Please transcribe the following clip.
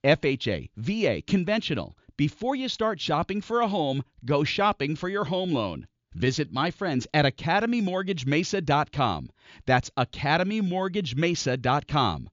FHA, VA, conventional. Before you start shopping for a home, go shopping for your home loan. Visit my friends at AcademyMortgageMesa.com. That's AcademyMortgageMesa.com.